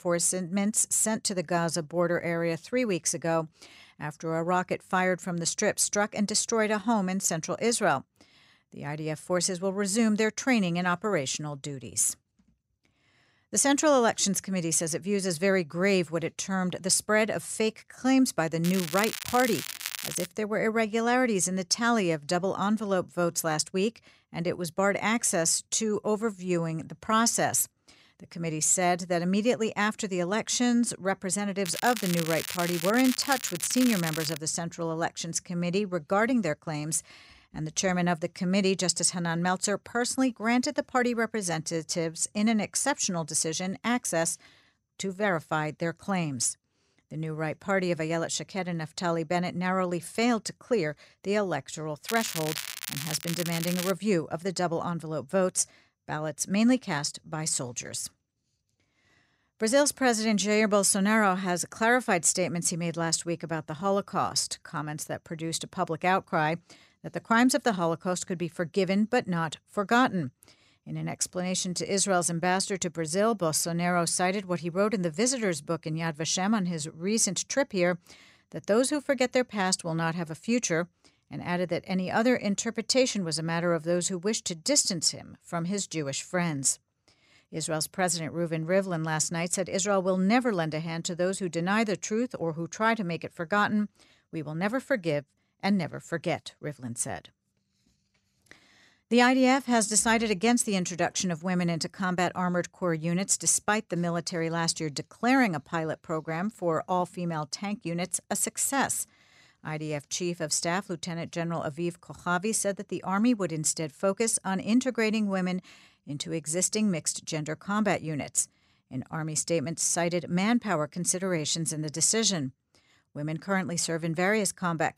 sent to the Gaza border area three weeks ago after a rocket fired from the strip struck and destroyed a home in central Israel. The IDF forces will resume their training and operational duties. The Central Elections Committee says it views as very grave what it termed the spread of fake claims by the New Right Party, as if there were irregularities in the tally of double envelope votes last week, and it was barred access to overviewing the process. The committee said that immediately after the elections, representatives of the New Right Party were in touch with senior members of the Central Elections Committee regarding their claims. And the chairman of the committee, Justice Hanan Meltzer, personally granted the party representatives, in an exceptional decision, access to verify their claims. The new right party of Ayelet Shaked and Naftali Bennett narrowly failed to clear the electoral threshold and has been demanding a review of the double envelope votes, ballots mainly cast by soldiers. Brazil's President Jair Bolsonaro has clarified statements he made last week about the Holocaust, comments that produced a public outcry. That the crimes of the Holocaust could be forgiven but not forgotten. In an explanation to Israel's ambassador to Brazil, Bolsonaro cited what he wrote in the visitor's book in Yad Vashem on his recent trip here that those who forget their past will not have a future, and added that any other interpretation was a matter of those who wished to distance him from his Jewish friends. Israel's president Reuven Rivlin last night said Israel will never lend a hand to those who deny the truth or who try to make it forgotten. We will never forgive and never forget rivlin said the idf has decided against the introduction of women into combat armored corps units despite the military last year declaring a pilot program for all-female tank units a success idf chief of staff lieutenant general aviv kochavi said that the army would instead focus on integrating women into existing mixed-gender combat units an army statement cited manpower considerations in the decision Women currently serve in various combat